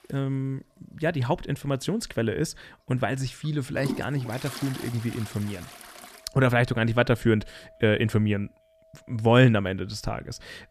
ja, die Hauptinformationsquelle ist und weil sich viele vielleicht gar nicht weiterführend irgendwie informieren oder vielleicht auch gar nicht weiterführend äh, informieren wollen am Ende des Tages.